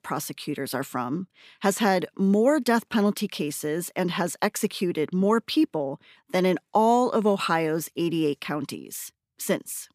prosecutors are from, has had more death penalty cases and has executed more people than in all of Ohio's 88 counties since